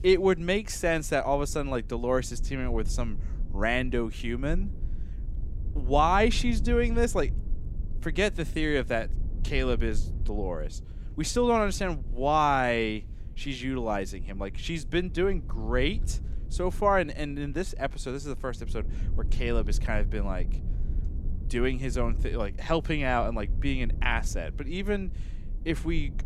it would make sense that all of a sudden like Dolores is teaming with some rando human. Why she's doing this, like? Forget the theory of that Caleb is Dolores. We still don't understand why she's utilizing him. Like, she's been doing great so far. And, and in this episode, this is the first episode where Caleb has kind of been, like, doing his own thing, like, helping out and, like, being an asset. But even if we